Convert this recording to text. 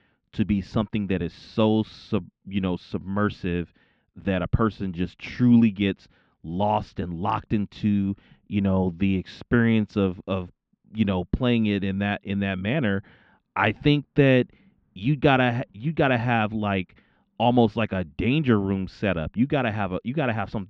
to be something that is so sub you know, submersive that a person just truly gets lost and locked into you know the experience of of you know playing it in that in that manner i think that you gotta you gotta have like almost like a danger room setup you gotta have a you gotta have some